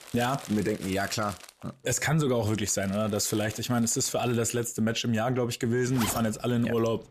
ja. mir denken, ja klar. Es kann sogar auch wirklich sein, oder? Dass vielleicht, ich meine, es ist für alle das letzte Match im Jahr, glaube ich gewesen. Die fahren jetzt alle in ja. Urlaub.